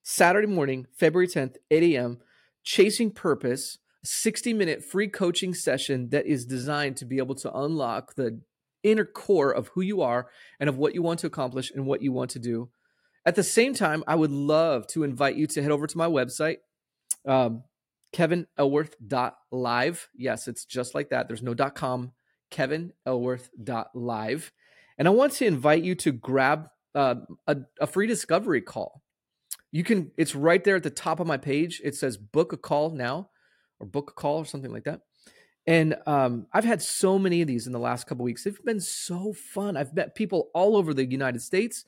Saturday morning, February 10th, 8 a.m. Chasing Purpose. 60 minute free coaching session that is designed to be able to unlock the inner core of who you are and of what you want to accomplish and what you want to do. At the same time, I would love to invite you to head over to my website. Um kevinelworth.live. Yes, it's just like that. There's no .com. kevinelworth.live. And I want to invite you to grab uh, a a free discovery call. You can it's right there at the top of my page. It says book a call now. A book call or something like that and um, I've had so many of these in the last couple of weeks they've been so fun I've met people all over the United States